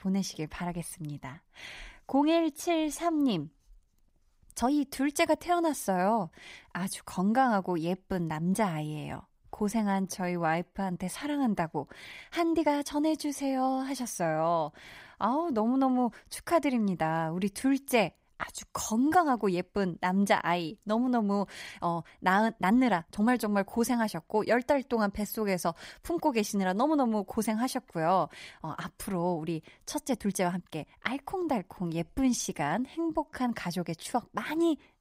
바라겠습니다. 0173님, 저희 둘째가 태어났어요. 아주 건강하고 예쁜 남자아이에요. 고생한 저희 와이프한테 사랑한다고 한디가 전해주세요 하셨어요. 아우, 너무너무 축하드립니다. 우리 둘째. 아주 건강하고 예쁜 남자 아이. 너무너무, 어, 낳, 느라 정말정말 고생하셨고, 열달 동안 뱃속에서 품고 계시느라 너무너무 고생하셨고요. 어, 앞으로 우리 첫째, 둘째와 함께 알콩달콩 예쁜 시간, 행복한 가족의 추억 많이